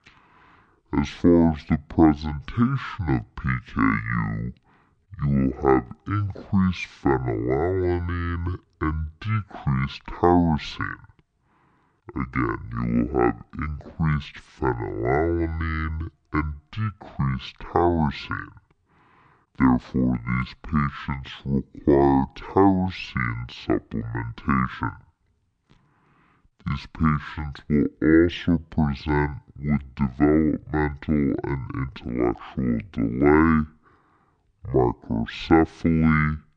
As far as the presentation of PKU, you will have increased phenylalanine and decreased tyrosine. Again, you will have increased phenylalanine and decreased tyrosine. Therefore, these patients require tyrosine supplementation. These patients will also present with developmental and intellectual delay. Microcephaly,